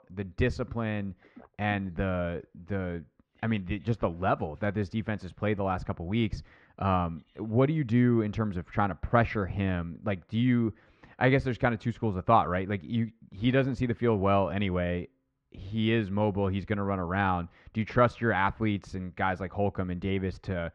the discipline and the the I mean just the level that this defense has played the last couple of weeks um what do you do in terms of trying to pressure him like do you I guess there's kind of two schools of thought right like you, he doesn't see the field well anyway he is mobile he's going to run around do you trust your athletes and guys like Holcomb and Davis to